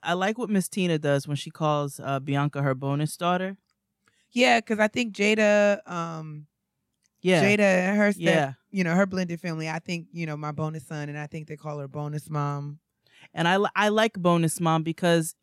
i like what miss tina does when she calls uh, bianca her bonus daughter yeah cuz i think jada um yeah jada and her step yeah. you know her blended family i think you know my bonus son and i think they call her bonus mom and I I like bonus mom because